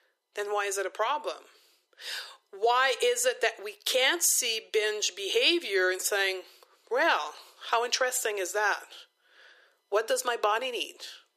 then why is it a problem? Why is it that we can't see binge behavior and saying, well, how interesting is that? What does my body need?